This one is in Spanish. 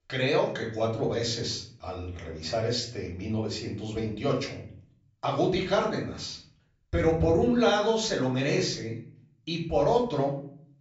creo que cuatro veces al revisar este 1928, a Guti Cárdenas, pero por un lado se lo merece y por otro,